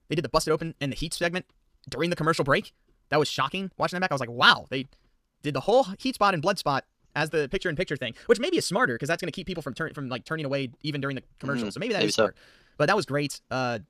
they did the busted open and the heat segment during the commercial break that was shocking watching that back i was like wow they did the whole heat spot and blood spot as the picture-in-picture picture thing, which maybe is smarter, because that's gonna keep people from turn from like turning away even during the commercial. Mm, so maybe that maybe is so. smart. But that was great. Uh,